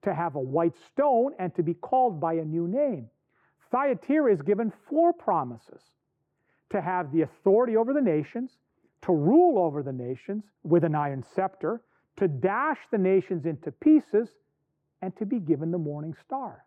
to have a white stone and to be called by a new name thyatira is given four promises to have the authority over the nations to rule over the nations with an iron scepter, to dash the nations into pieces, and to be given the morning star.